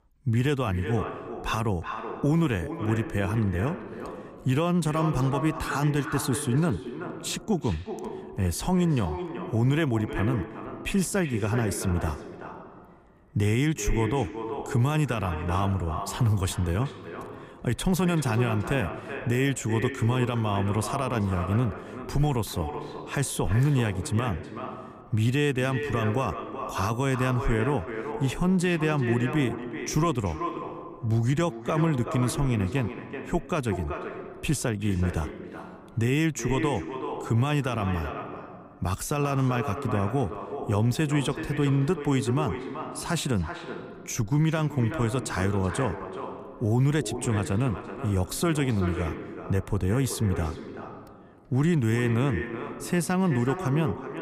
미래도 아니고 바로 오늘에 몰입해야 하는데요. 이런 저런 방법이 다안될때쓸수 있는 식구금, 성인용, 오늘의 몰입하는 필살기가 하나 있습니다. 내일 죽어도 그만이다란 마음으로 사는 것인데요. 청소년 자녀한테 내일 죽어도 그만이란 마음으로 살아란 이야기는 부모로서 할수 없는 이야기지만 미래에 대한 불안과 과거에 대한 후회로 이 현재에 대한 몰입이 줄어들어 무기력감을 느끼는 성인에겐 효과적인 필살기입니다. 내일 죽어도 그만이다란 말. 막살라는 말 같기도 하고 염세주의적 태도인 듯 보이지만 사실은 죽음이란 공포에서 자유로워져 오늘에 집중하자는 이 역설적인 의미가 내포되어 있습니다. 우리 뇌에는 세상은 노력하면